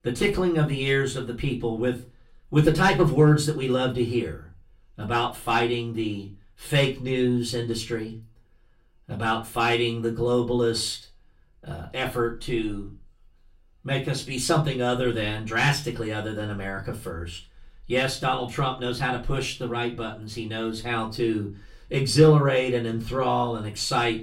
the tickling of the ears of the people with, with the type of words that we love to hear. About fighting the fake news industry, about fighting the globalist uh, effort to make us be something other than, drastically other than America first. Yes, Donald Trump knows how to push the right buttons. He knows how to exhilarate and enthrall and excite